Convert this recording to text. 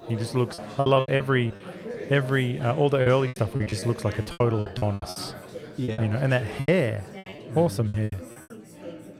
He just looks—I love every, every uh, all the early stuff where he just looks like a total Adonis. Yeah, you know, and that hair—awesome mm-hmm. hair.